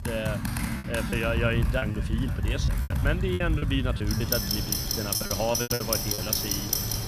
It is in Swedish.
Eh, för jag, jag är inte anglofil på det sättet. Men det är ändå bli naturligt att det blir britterna, för havet har ju varit deras i,